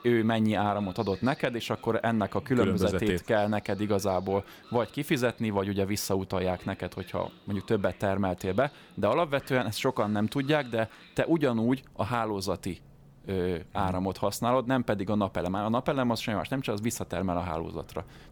ő mennyi áramot adott neked, és akkor ennek a különbözetét, különbözetét kell neked igazából vagy kifizetni, vagy ugye visszautalják neked, hogyha mondjuk többet termeltél be. De alapvetően ezt sokan nem tudják, de te ugyanúgy a hálózati Ö, áramot használod, nem pedig a napelem. A napelem az semmi nem csak az visszatermel a hálózatra.